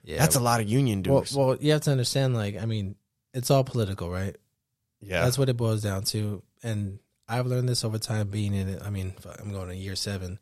yeah that's but, a lot of union dudes well, well you have to understand like i mean it's all political right yeah that's what it boils down to and i've learned this over time being in it i mean i'm going to year seven